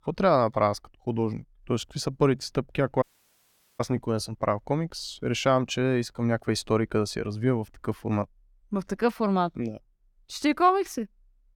трябва да направя като художник? Тоест, какви са първите стъпки, ако аз никога не съм правил комикс? Решавам, че искам някаква историка да се развива в такъв формат. В такъв формат? Да. Ще комикси?